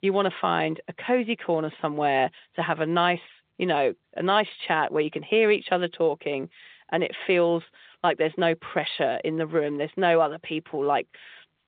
you want to find a cozy corner somewhere to have a nice, you know, a nice chat where you can hear each other talking and it feels like there's no pressure in the room. There's no other people like